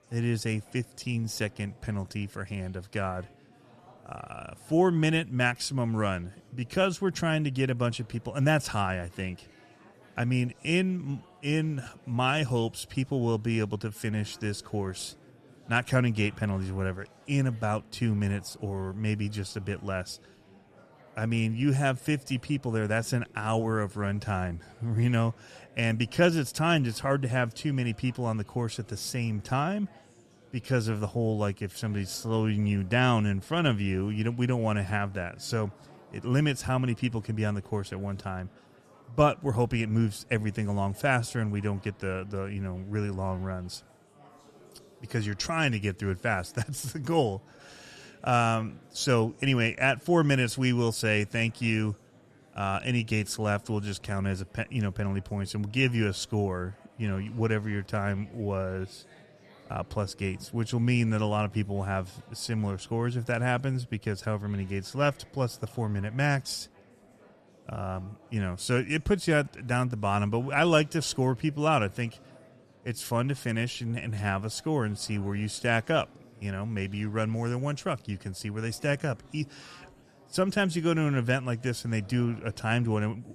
it is a 15 second penalty for hand of god uh, four minute maximum run because we're trying to get a bunch of people and that's high i think i mean in in my hopes people will be able to finish this course not counting gate penalties whatever in about two minutes or maybe just a bit less I mean, you have fifty people there. That's an hour of runtime, you know. And because it's timed, it's hard to have too many people on the course at the same time because of the whole like if somebody's slowing you down in front of you, you know, we don't want to have that. So it limits how many people can be on the course at one time. But we're hoping it moves everything along faster, and we don't get the the you know really long runs because you're trying to get through it fast. That's the goal um so anyway at four minutes we will say thank you uh any gates left we will just count as a pen, you know penalty points and we'll give you a score you know whatever your time was uh plus gates which will mean that a lot of people will have similar scores if that happens because however many gates left plus the four minute max um you know so it puts you at, down at the bottom but I like to score people out I think it's fun to finish and, and have a score and see where you stack up you know maybe you run more than one truck you can see where they stack up sometimes you go to an event like this and they do a timed one and